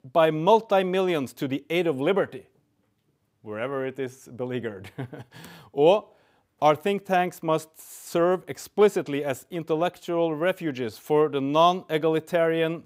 by multi millions to the aid of liberty. Våre tanker må tjene som intellektuelle